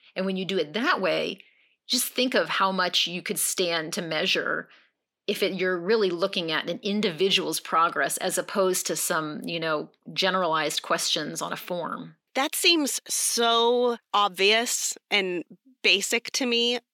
And when you do it that way, just think of how much you could stand to measure if it, you're really looking at an individual's progress as opposed to some you know generalized questions on a form. that seems so obvious and basic to me